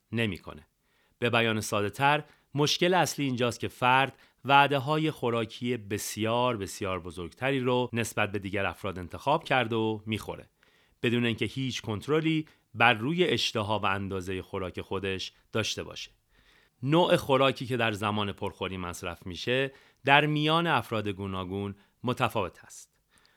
نمیکنه. به بیان ساده تر، مشکل اصلی اینجاست که فرد وعده های خوراکی بسیار بسیار بزرگتری رو نسبت به دیگر افراد انتخاب کرد و میخوره بدون اینکه هیچ کنترلی بر روی اشتها و اندازه خوراک خودش داشته باشه نوع خوراکی که در زمان پرخوری مصرف میشه در میان افراد گوناگون متفاوت است